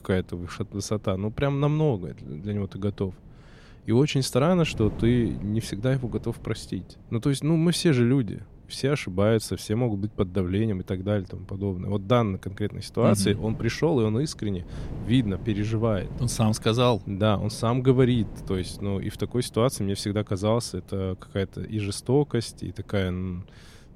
высота, но прям намного для него ты готов. И очень странно, что ты не всегда его готов простить. Ну, то есть, ну, мы все же люди. Все ошибаются, все могут быть под давлением и так далее, и тому подобное. Вот данная конкретная ситуация, угу. он пришел и он искренне видно переживает. Он сам сказал? Да, он сам говорит. То есть, ну и в такой ситуации мне всегда казалось, это какая-то и жестокость, и такая